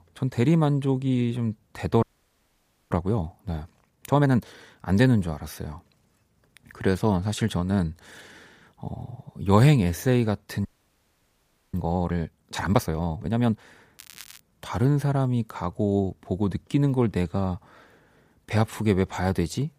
전 대리 만족이 좀 되더라고요. 네. 처음에는 안 되는 줄 알았어요. 그래서 사실 저는 어, 여행 에세이 같은 거를 잘안 봤어요. 왜냐면, 다른 사람이 가고, 보고, 느끼는 걸 내가 배 아프게 왜 봐야 되지?